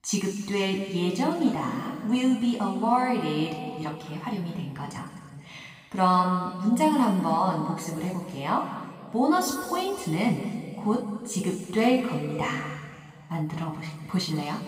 지급될 예정이다. Will be awarded 이렇게 활용이 된 거죠. 그럼 문장을 한번 복습을 해볼게요. 보너스 포인트는 곧 지급될 겁니다. 만들어 보실래요?